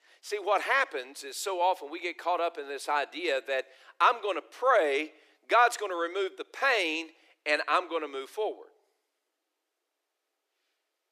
see what happens is so often we get caught up in this idea that i'm going to pray god's going to remove the pain and i'm going to move forward